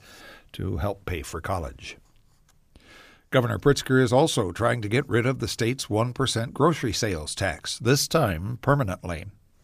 to help pay for college. Governor Pritzker is also trying to get rid of the state's 1% grocery sales tax, this time permanently.